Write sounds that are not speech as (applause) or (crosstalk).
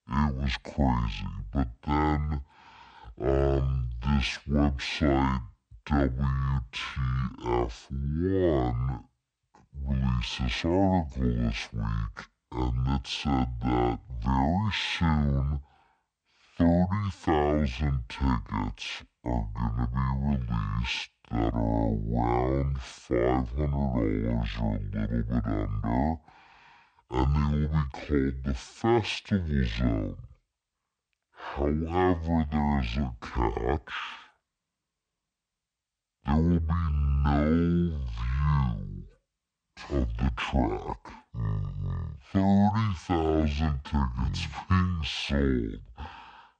It was crazy. But then um, this website, WTF1, released this article this week and it said that very soon 30,000 tickets are going to be released that are around $500 or a little bit under, and they will be called the Festival Zone. However, there is a catch there will be no view of the track. (laughs) mm-hmm. 30,000 tickets mm. being sold.